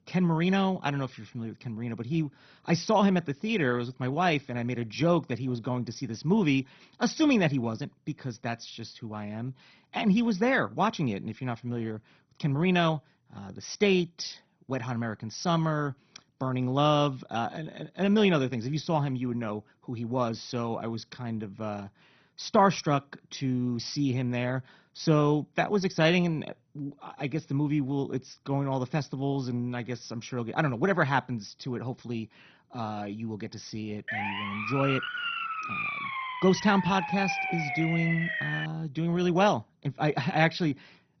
Ken Marino. I don't know if you're familiar with Ken Marino, but he—I saw him at the theater. It was with my wife, and I made a joke that he was going to see this movie, assuming that he wasn't, because that's just who I am. And he was there watching it. And if you're not familiar with Ken Marino, uh, the state, Wet Hot American Summer, Burning Love, uh, and, and a million other things—if you saw him, you would know who he was. So I was kind of. Uh, starstruck to see him there. So that was exciting and I guess the movie will it's going to all the festivals and I guess I'm sure'll I don't know whatever happens to it hopefully uh, you will get to see it and you will enjoy it. Uh, Ghost town podcast is doing uh, doing really well I, I actually